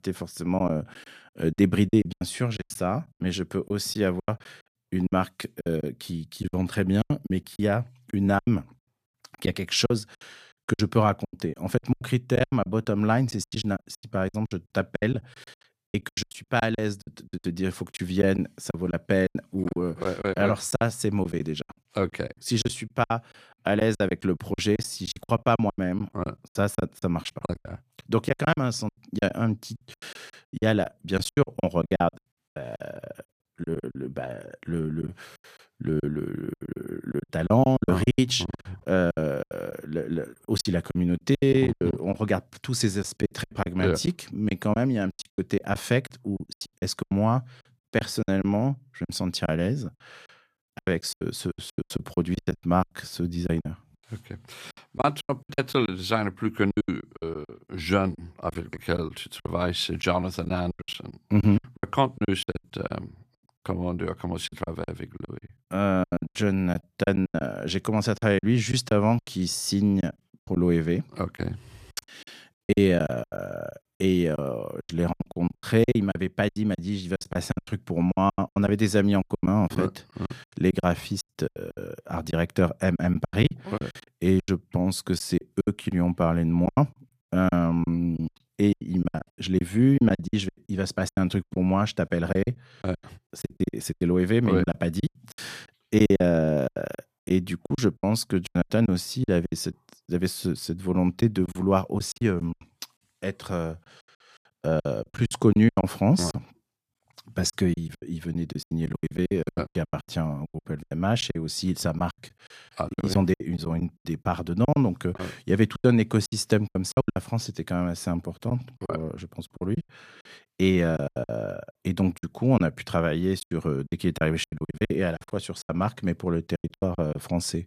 forcément euh, euh, débridée. Bien sûr, j'ai ça, mais je peux aussi avoir une marque euh, qui qui vend très bien, mais qui a une âme, qui a quelque chose que je peux raconter. En fait, mon critère, ma bottom line, c'est si je si par exemple je t'appelle. Et que je suis pas à l'aise de te dire, il faut que tu viennes, ça vaut la peine. Ou euh, ouais, ouais, ouais, alors ouais. ça, c'est mauvais déjà. Okay. Si je suis pas à l'aise avec le projet, si j'y crois pas moi-même, ouais. ça, ça, ça marche pas. Okay. Donc il y a quand même un, il y a un petit, il y a la. Bien sûr, on regarde bah, le, le, bah, le. le le, le, le, le talent, le riche, ah, ah, ah. euh, le, le, aussi la communauté. Mm-hmm. Le, on regarde tous ces aspects très pragmatiques, yeah. mais quand même, il y a un petit côté affect où si, est-ce que moi, personnellement, je vais me sentir à l'aise avec ce, ce, ce, ce produit, cette marque, ce designer. Okay. Maintenant, peut-être le designer plus connu, euh, jeune, avec lequel tu travailles, c'est Jonathan Anderson. Mm-hmm. Raconte-nous cette... Euh, Comment tu as commencé à travailler avec lui euh, Jonathan, euh, j'ai commencé à travailler avec lui juste avant qu'il signe pour l'OEV. Ok. Et euh, et euh, je l'ai rencontré. Il m'avait pas dit. Il m'a dit, il va se passer un truc pour moi. On avait des amis en commun en fait. Ouais, ouais. Les graphistes, euh, art directeur, MM Paris. Ouais. Et je pense que c'est eux qui lui ont parlé de moi. Euh, et il m'a, je l'ai vu, il m'a dit, je vais, il va se passer un truc pour moi, je t'appellerai. Ouais. C'était, c'était l'OV, mais ouais. il me l'a pas dit. Et euh, et du coup, je pense que Jonathan aussi, il avait cette, il avait ce, cette volonté de vouloir aussi euh, être euh, euh, plus connu en France. Ouais. Parce qu'il venait de signer l'OEV, ouais. euh, qui appartient au groupe LVMH, et aussi sa marque. Ah, ils, oui. ont des, ils ont une, des parts dedans. Donc, ouais. euh, il y avait tout un écosystème comme ça, où la France était quand même assez importante, pour, ouais. je pense, pour lui. Et, euh, et donc, du coup, on a pu travailler sur, euh, dès qu'il est arrivé chez l'OEV, et à la fois sur sa marque, mais pour le territoire euh, français.